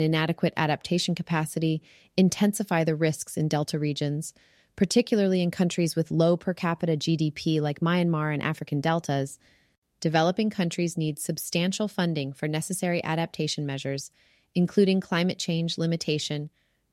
inadequate adaptation capacity intensify the risks in delta regions, particularly in countries with low per capita GDP like Myanmar and African deltas. Developing countries need substantial funding for necessary adaptation measures, including climate change limitation,